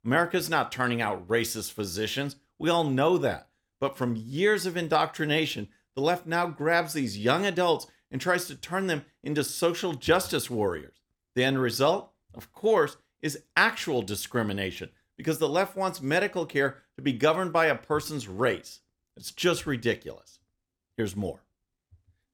America's not turning out racist physicians. We all know that. But from years of indoctrination, the left now grabs these young adults and tries to turn them into social justice warriors. The end result, of course, is actual discrimination because the left wants medical care to be governed by a person's race. It's just ridiculous. Here's more.